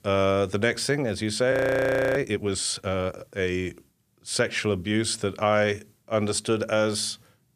the next thing, as you say, it was uh, a sexual abuse that I understood as